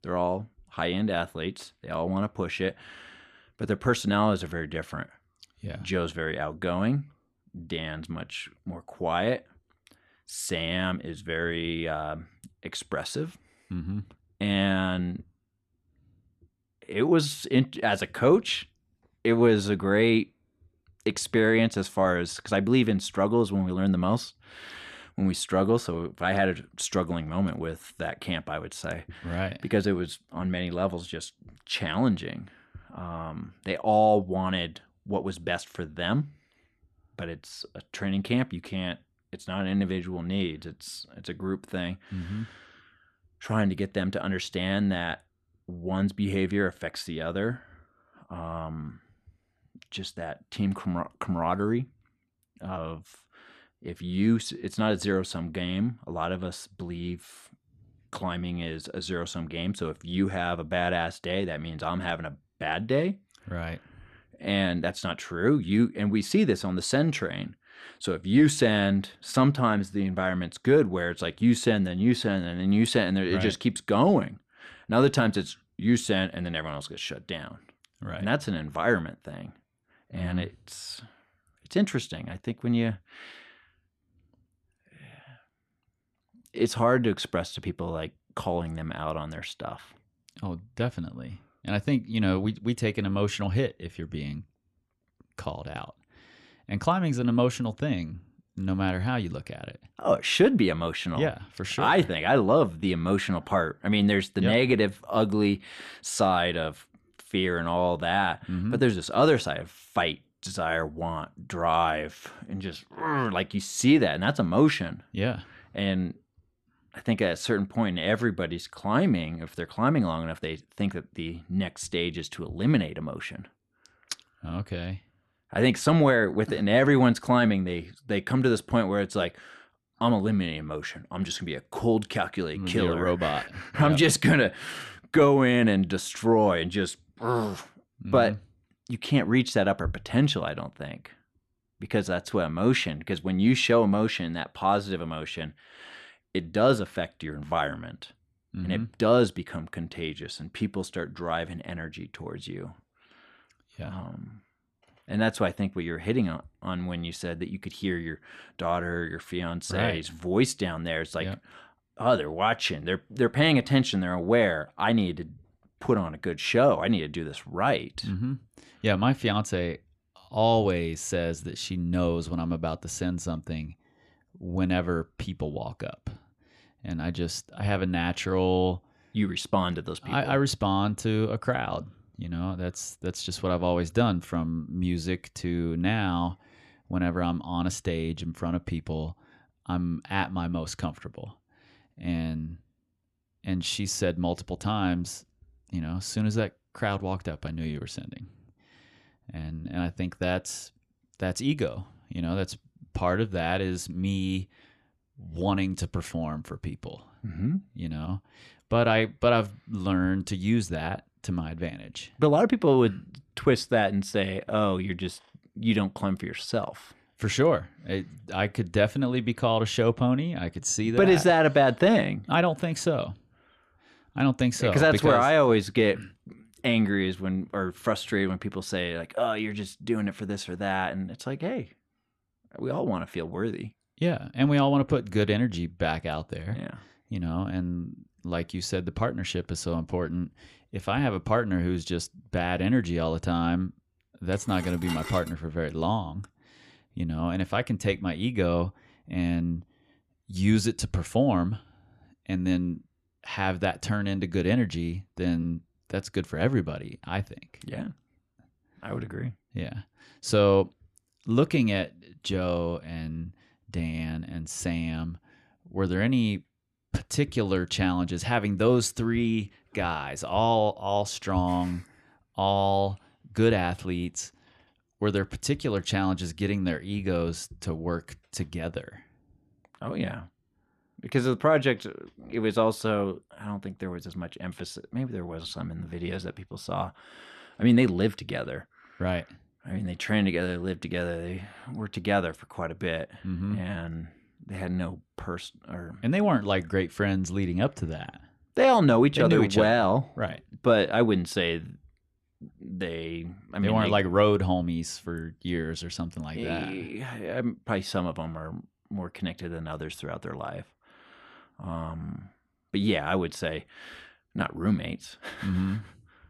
They're all high-end athletes. They all want to push it. But their personalities are very different. Yeah, Joe's very outgoing. Dan's much more quiet. Sam is very uh, expressive. Mm-hmm. And it was as a coach, it was a great experience as far as because I believe in struggles when we learn the most. When we struggle, so if I had a struggling moment with that camp, I would say right because it was on many levels just challenging. Um, they all wanted what was best for them but it's a training camp you can't it's not an individual needs it's it's a group thing mm-hmm. trying to get them to understand that one's behavior affects the other um just that team camar- camaraderie of if you it's not a zero-sum game a lot of us believe climbing is a zero-sum game so if you have a badass day that means i'm having a Bad day, right? And that's not true. You and we see this on the send train. So if you send, sometimes the environment's good, where it's like you send, then you send, and then you send, and it right. just keeps going. And other times it's you send, and then everyone else gets shut down. Right, and that's an environment thing, and mm. it's it's interesting. I think when you, it's hard to express to people like calling them out on their stuff. Oh, definitely. And I think, you know, we, we take an emotional hit if you're being called out. And climbing is an emotional thing, no matter how you look at it. Oh, it should be emotional. Yeah, for sure. I think I love the emotional part. I mean, there's the yep. negative, ugly side of fear and all that. Mm-hmm. But there's this other side of fight, desire, want, drive, and just like you see that, and that's emotion. Yeah. And. I think at a certain point in everybody's climbing, if they're climbing long enough, they think that the next stage is to eliminate emotion. Okay. I think somewhere within everyone's climbing, they, they come to this point where it's like, I'm eliminating emotion. I'm just gonna be a cold calculated killer robot. yeah. I'm just gonna go in and destroy and just... Ugh. But mm-hmm. you can't reach that upper potential, I don't think. Because that's what emotion... Because when you show emotion, that positive emotion... It does affect your environment, mm-hmm. and it does become contagious. And people start driving energy towards you. Yeah, um, and that's why I think what you're hitting on, on when you said that you could hear your daughter, your fiance's right. voice down there—it's like, yeah. oh, they're watching. They're they're paying attention. They're aware. I need to put on a good show. I need to do this right. Mm-hmm. Yeah, my fiance always says that she knows when I'm about to send something. Whenever people walk up and i just i have a natural you respond to those people I, I respond to a crowd you know that's that's just what i've always done from music to now whenever i'm on a stage in front of people i'm at my most comfortable and and she said multiple times you know as soon as that crowd walked up i knew you were sending and and i think that's that's ego you know that's part of that is me wanting to perform for people mm-hmm. you know but i but I've learned to use that to my advantage but a lot of people would twist that and say oh you're just you don't climb for yourself for sure it, I could definitely be called a show pony I could see that but is that a bad thing I don't think so I don't think so yeah, that's because that's where I always get angry is when or frustrated when people say like oh you're just doing it for this or that and it's like hey we all want to feel worthy. Yeah. And we all want to put good energy back out there. Yeah. You know, and like you said, the partnership is so important. If I have a partner who's just bad energy all the time, that's not going to be my partner for very long. You know, and if I can take my ego and use it to perform and then have that turn into good energy, then that's good for everybody, I think. Yeah. I would agree. Yeah. So looking at Joe and, Dan and Sam, were there any particular challenges having those three guys all all strong, all good athletes? Were there particular challenges getting their egos to work together? Oh yeah. Because of the project, it was also, I don't think there was as much emphasis, maybe there was some in the videos that people saw. I mean, they lived together, right? I mean, they trained together, they lived together, they were together for quite a bit. Mm-hmm. And they had no person. or... And they weren't like great friends leading up to that. They all know each they other each well. Other. Right. But I wouldn't say they. I they mean, weren't they weren't like road homies for years or something like that. Probably some of them are more connected than others throughout their life. Um, but yeah, I would say not roommates.